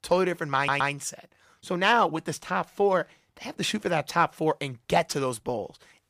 Totally different mindset. So now with this top four, they have to shoot for that top four and get to those bowls